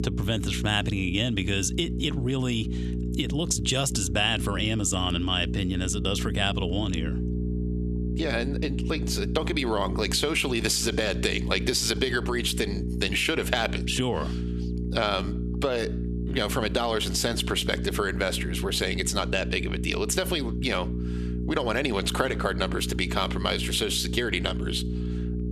to prevent this from happening again? Because it it really it looks just as bad for Amazon, in my opinion, as it does for Capital One here. Yeah, and, and like don't get me wrong, like socially this is a bad thing. Like this is a bigger breach than than should have happened. Sure, um, but you know from a dollars and cents perspective for investors, we're saying it's not that big of a deal. It's definitely you know. We don't want anyone's credit card numbers to be compromised or social security numbers,